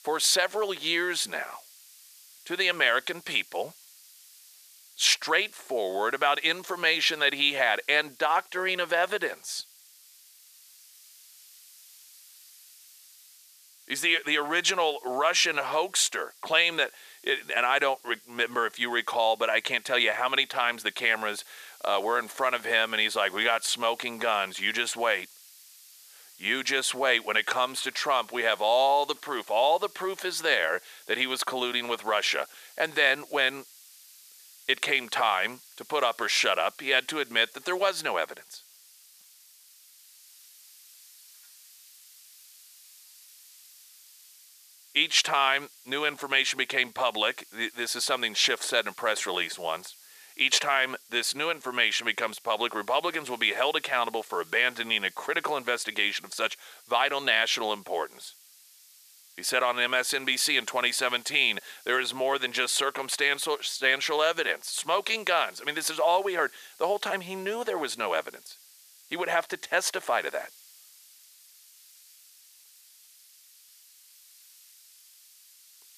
for several years now to the American people, straightforward about information that he had and doctoring of evidence. He's the, the original Russian hoaxer. Claim that, it, and I don't remember if you recall, but I can't tell you how many times the cameras uh, were in front of him. And he's like, We got smoking guns. You just wait. You just wait. When it comes to Trump, we have all the proof. All the proof is there that he was colluding with Russia. And then when it came time to put up or shut up, he had to admit that there was no evidence. Each time new information became public, this is something Schiff said in a press release once. Each time this new information becomes public, Republicans will be held accountable for abandoning a critical investigation of such vital national importance. He said on MSNBC in 2017 there is more than just circumstantial evidence. Smoking guns. I mean, this is all we heard. The whole time he knew there was no evidence, he would have to testify to that.